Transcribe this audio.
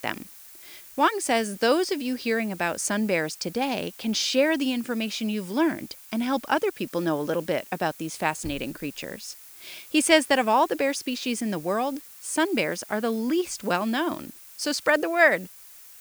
them. Wang says those of you hearing about sun bears today can share the information you've learned and help other people know a little bit about these fascinating creatures he says that of all the bear species in the world sun bears are the least well known so spread the word